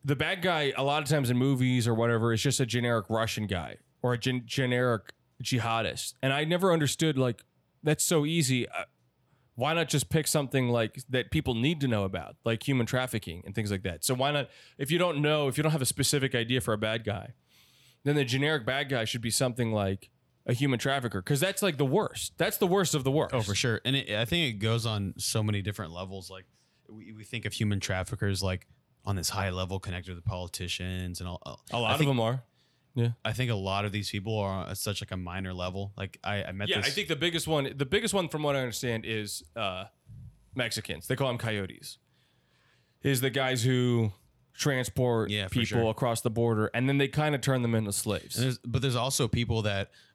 the bad guy, a lot of times in movies or whatever, is just a generic Russian guy. Or a gen- generic jihadist. And I never understood, like, that's so easy. Uh, why not just pick something like that people need to know about, like human trafficking and things like that? So, why not, if you don't know, if you don't have a specific idea for a bad guy, then the generic bad guy should be something like a human trafficker, because that's like the worst. That's the worst of the worst. Oh, for sure. And it, I think it goes on so many different levels. Like, we, we think of human traffickers like on this high level connected to politicians and all. Uh, a lot think- of them are. Yeah. I think a lot of these people are at such like a minor level. Like I, I met. Yeah, this I think the biggest one. The biggest one, from what I understand, is uh Mexicans. They call them coyotes. Is the guys who transport yeah, people sure. across the border, and then they kind of turn them into slaves. There's, but there's also people that